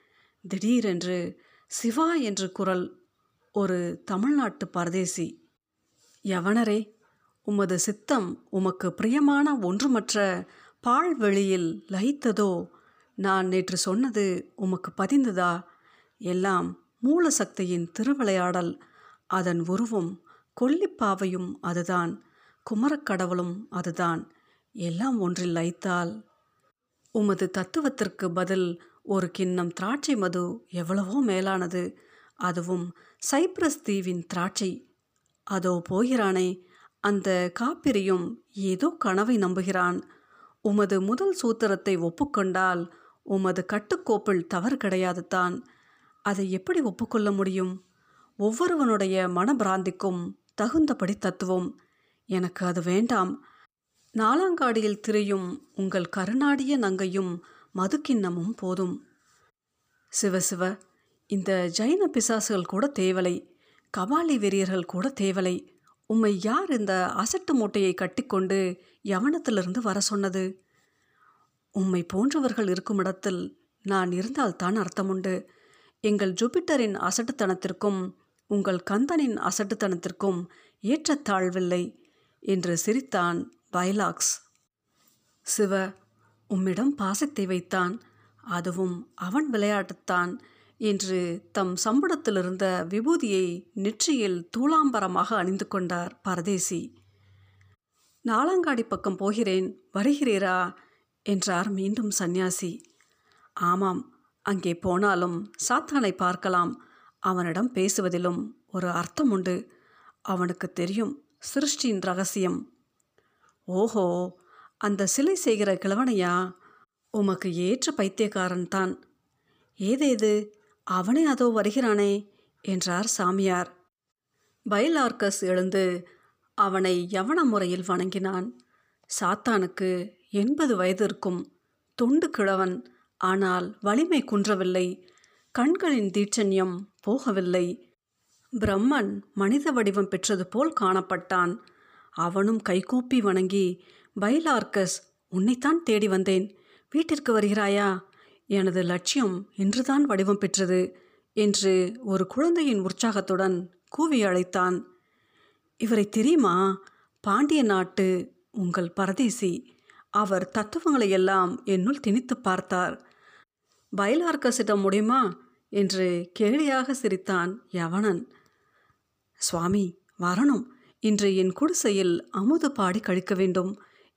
திடீரென்று சிவா என்று குரல் ஒரு தமிழ்நாட்டு பரதேசி யவனரே உமது சித்தம் உமக்கு பிரியமான ஒன்றுமற்ற பால்வெளியில் லயித்ததோ நான் நேற்று சொன்னது உமக்கு பதிந்ததா எல்லாம் மூல சக்தியின் திருவிளையாடல் அதன் உருவும் கொல்லிப்பாவையும் அதுதான் குமரக்கடவுளும் அதுதான் எல்லாம் ஒன்றில் லயித்தால் உமது தத்துவத்திற்கு பதில் ஒரு கிண்ணம் திராட்சை மது எவ்வளவோ மேலானது அதுவும் சைப்ரஸ் தீவின் திராட்சை அதோ போகிறானே அந்த காப்பிரியும் ஏதோ கனவை நம்புகிறான் உமது முதல் சூத்திரத்தை ஒப்புக்கொண்டால் உமது கட்டுக்கோப்பில் தவறு கிடையாது தான் அதை எப்படி ஒப்புக்கொள்ள முடியும் ஒவ்வொருவனுடைய மன பிராந்திக்கும் தகுந்தபடி தத்துவம் எனக்கு அது வேண்டாம் நாலாங்காடியில் திரையும் உங்கள் கருநாடிய நங்கையும் மதுக்கிண்ணமும் போதும் சிவசிவ இந்த ஜைன பிசாசுகள் கூட தேவலை கபாலி வெறியர்கள் கூட தேவலை உம்மை யார் இந்த அசட்டு மூட்டையை கட்டிக்கொண்டு யவனத்திலிருந்து வர சொன்னது உம்மை போன்றவர்கள் இருக்கும் இடத்தில் நான் இருந்தால் இருந்தால்தான் அர்த்தமுண்டு எங்கள் ஜூபிட்டரின் அசட்டுத்தனத்திற்கும் உங்கள் கந்தனின் அசட்டுத்தனத்திற்கும் ஏற்ற தாழ்வில்லை என்று சிரித்தான் பைலாக்ஸ் சிவ உம்மிடம் பாசத்தை வைத்தான் அதுவும் அவன் விளையாட்டுத்தான் என்று தம் சம்புடத்திலிருந்த விபூதியை நெற்றியில் தூளாம்பரமாக அணிந்து கொண்டார் பரதேசி நாலங்காடி பக்கம் போகிறேன் வருகிறீரா என்றார் மீண்டும் சந்யாசி ஆமாம் அங்கே போனாலும் சாத்தானை பார்க்கலாம் அவனிடம் பேசுவதிலும் ஒரு அர்த்தம் உண்டு அவனுக்கு தெரியும் சிருஷ்டின் ரகசியம் ஓஹோ அந்த சிலை செய்கிற கிழவனையா உமக்கு ஏற்ற பைத்தியக்காரன்தான் ஏதேது அவனை அதோ வருகிறானே என்றார் சாமியார் பயலார்கஸ் எழுந்து அவனை யவன முறையில் வணங்கினான் சாத்தானுக்கு எண்பது வயதிற்கும் தொண்டு கிழவன் ஆனால் வலிமை குன்றவில்லை கண்களின் தீட்சண்யம் போகவில்லை பிரம்மன் மனித வடிவம் பெற்றது போல் காணப்பட்டான் அவனும் கைகூப்பி வணங்கி பயலார்கஸ் உன்னைத்தான் தேடி வந்தேன் வீட்டிற்கு வருகிறாயா எனது லட்சியம் இன்றுதான் வடிவம் பெற்றது என்று ஒரு குழந்தையின் உற்சாகத்துடன் கூவி அழைத்தான் இவரை தெரியுமா பாண்டிய நாட்டு உங்கள் பரதேசி அவர் தத்துவங்களை எல்லாம் என்னுள் திணித்து பார்த்தார் பயலார்கசிடம் முடியுமா என்று கேலியாக சிரித்தான் யவனன் சுவாமி வரணும் இன்று என் குடிசையில் அமுது பாடி கழிக்க வேண்டும்